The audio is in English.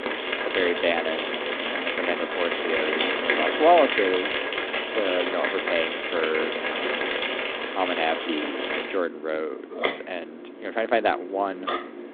the barry bannons and the fernando forestieres and the ross wallaces to you know overpaying for and abdi and jordan rhodes and you know trying to find that one